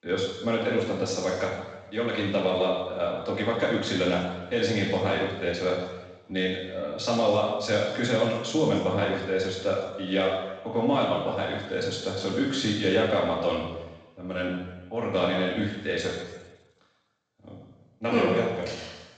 jos, mä nyt edustan tässä vaikka jollakin tavalla, toki vaikka yksilönä Helsingin pahayhteisöä, yhteisöä niin samalla se kyse on Suomen pahayhteisöstä yhteisöstä ja koko maailman Bahai yhteisöstä Se on yksi ja jakamaton tämmöinen orgaaninen yhteisö, Nadia voi jatkaa. Mm.